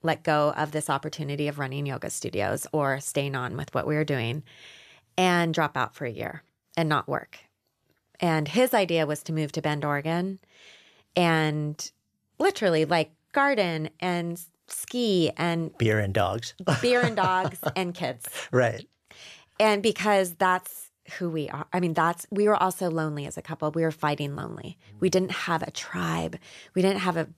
let go of this opportunity of running yoga studios or staying on with what we were doing and drop out for a year and not work. And his idea was to move to Bend Oregon and literally like garden and ski and beer and dogs. Beer and dogs and kids. Right. And because that's who we are I mean that's we were also lonely as a couple we were fighting lonely we didn't have a tribe we didn't have a